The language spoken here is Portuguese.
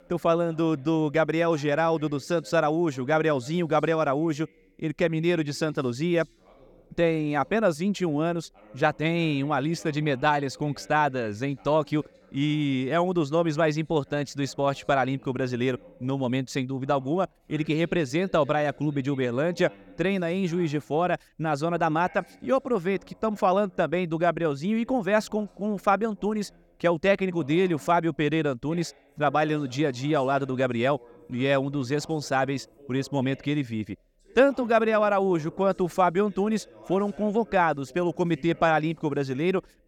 Estou falando do Gabriel Geraldo, do Santos Araújo, Gabrielzinho, Gabriel Araújo, ele que é mineiro de Santa Luzia, tem apenas 21 anos, já tem uma lista de medalhas conquistadas em Tóquio. E é um dos nomes mais importantes do esporte paralímpico brasileiro no momento, sem dúvida alguma. Ele que representa o Braia Clube de Uberlândia, treina em juiz de fora, na zona da mata. E eu aproveito que estamos falando também do Gabrielzinho e converso com, com o Fábio Antunes, que é o técnico dele, o Fábio Pereira Antunes, trabalha no dia a dia ao lado do Gabriel e é um dos responsáveis por esse momento que ele vive. Tanto o Gabriel Araújo quanto o Fábio Antunes foram convocados pelo Comitê Paralímpico Brasileiro